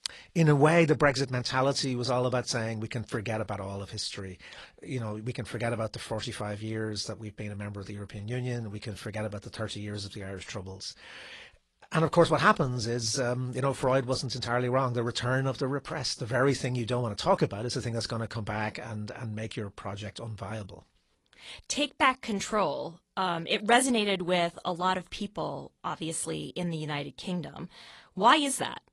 in a way the brexit mentality was all about saying we can forget about all of history you know we can forget about the forty five years that we've been a member of the european union we can forget about the thirty years of the irish troubles and of course what happens is um, you know freud wasn't entirely wrong the return of the repressed the very thing you don't want to talk about is the thing that's going to come back and and make your project unviable. take back control um, it resonated with a lot of people obviously in the united kingdom why is that